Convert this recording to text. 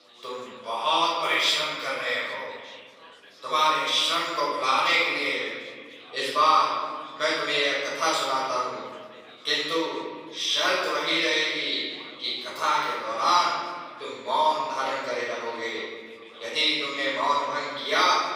तुम बहुत परिश्रम कर रहे हो तुम्हारे श्रम को भुलाने के लिए इस बार मैं तुम्हें यह कथा सुनाता हूं किंतु शर्त वही रहेगी कि कथा के दौरान तुम मौन धारण करे रहोगे यदि तुमने मौन भंग किया